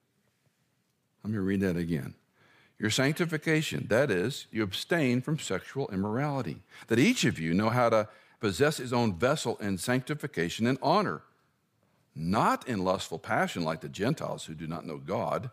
Let me read that again. Your sanctification, that is, you abstain from sexual immorality. That each of you know how to possess his own vessel in sanctification and honor, not in lustful passion like the Gentiles who do not know God.